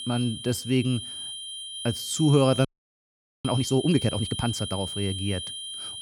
man deswegen. Als Zuhörer dann auch nicht so umgekehrt, auch nicht gepanzert darauf reagiert.